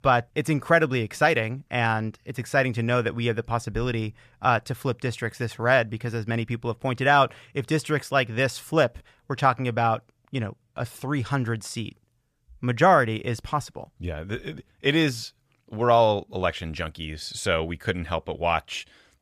but it's incredibly exciting and it's exciting to know that we have the possibility uh, to flip districts this red because as many people have pointed out if districts like this flip we're talking about you know a 300 seat majority is possible yeah it is we're all election junkies so we couldn't help but watch